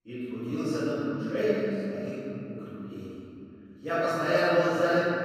и трудился над улучшением своих укреплений. Я постоянно был занят